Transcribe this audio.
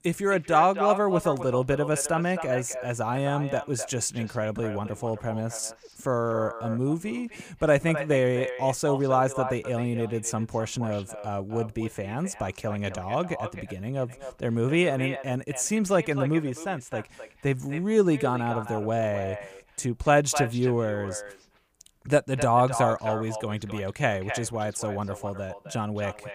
if you're a dog lover with a little bit of a stomach, as as I am, that was just an incredibly wonderful premise for a movie. But I think they also realized that they alienated some portion of uh, would be fans by killing a dog at the beginning of their movie. And in, and it seems like in the movie's sense, like they've really gone out of their way to pledge to viewers that the dogs are always going to be okay, which is why it's so wonderful that John Wick